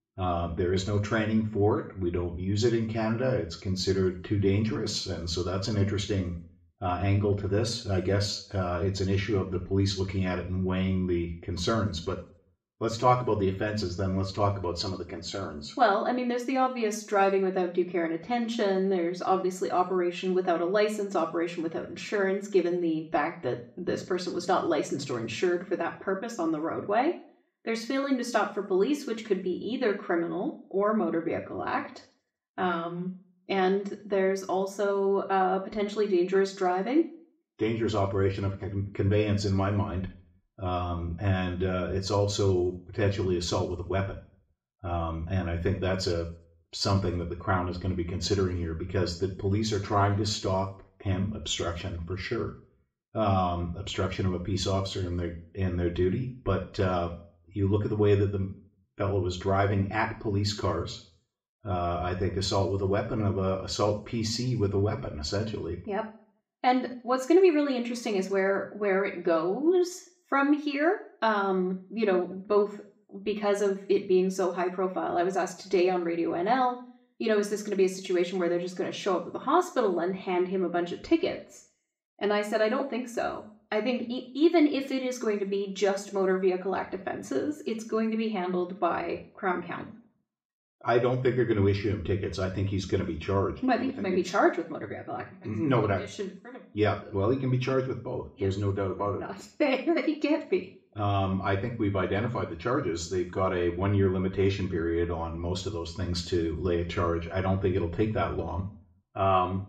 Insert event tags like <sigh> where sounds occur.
Uh, there is no training for it. We don't use it in Canada. It's considered too dangerous. And so that's an interesting uh, angle to this. I guess uh, it's an issue of the police looking at it and weighing the concerns. But let's talk about the offenses. Then let's talk about some of the concerns. Well, I mean, there's the obvious driving without due care and attention, there's obviously operation without a license, operation without insurance, given the fact that this person was not licensed or insured for that purpose on the roadway. There's failing to stop for police, which could be either criminal or motor vehicle act, um, and there's also uh, potentially dangerous driving, dangerous operation of con- conveyance in my mind, um, and uh, it's also potentially assault with a weapon, um, and I think that's a something that the crown is going to be considering here because the police are trying to stop him obstruction for sure, um, obstruction of a peace officer in their in their duty, but. Uh, you look at the way that the fellow was driving at police cars, uh, I think, assault with a weapon of a assault p c with a weapon, essentially, yep, and what's going to be really interesting is where where it goes from here, um you know, both because of it being so high profile. I was asked today on Radio N l, you know, is this going to be a situation where they're just going to show up at the hospital and hand him a bunch of tickets? And I said, I don't think so. I think e- even if it is going to be just motor vehicle act offenses, it's going to be handled by Crown Council. I don't think they're going to issue him tickets. I think he's going to be charged. Well, I, think I think he might it's... be charged with motor vehicle act. No, but <laughs> I. Yeah. Well, he can be charged with both. Yeah. There's no doubt about I'm not it. Saying that he can't be. Um, I think we've identified the charges. They've got a one year limitation period on most of those things to lay a charge. I don't think it'll take that long. Um,